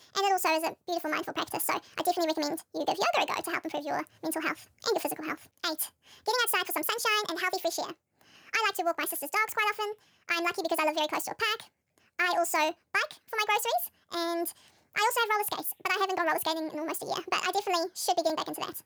and it also is a beautiful mindful practice. So I definitely recommend you give yoga a go to help improve your mental health and your physical health. Eight, getting outside for some sunshine and healthy fresh air. I like to walk my sister's dogs quite often. I'm lucky because I live very close to a park. I also bike for my groceries and I also have roller skates, but I haven't gone roller skating in almost a year. But I definitely should be getting back into that.